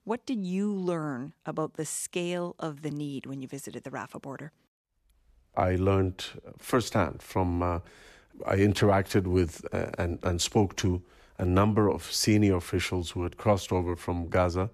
What did you learn about the scale of the need when you visited the Rafah border? I learned firsthand from. Uh, I interacted with uh, and, and spoke to a number of senior officials who had crossed over from Gaza